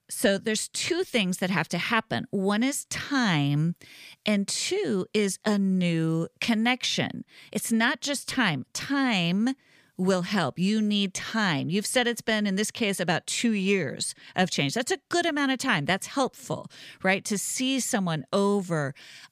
so there's two things that have to happen one is time and two is a new connection it's not just time time Will help. You need time. You've said it's been, in this case, about two years of change. That's a good amount of time. That's helpful, right? To see someone over